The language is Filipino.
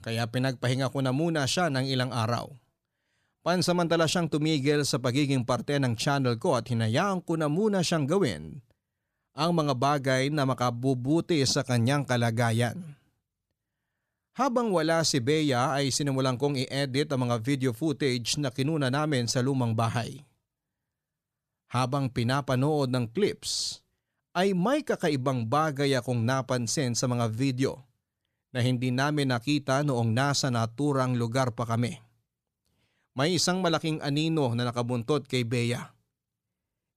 kaya pinagpahinga ko na muna siya ng ilang araw. Pansamantala siyang tumigil sa pagiging parte ng channel ko at hinayaan ko na muna siyang gawin ang mga bagay na makabubuti sa kanyang kalagayan. Habang wala si Bea ay sinimulan kong i-edit ang mga video footage na kinuna namin sa lumang bahay. Habang pinapanood ng clips ay may kakaibang bagay akong napansin sa mga video na hindi namin nakita noong nasa naturang lugar pa kami. May isang malaking anino na nakabuntot kay Bea.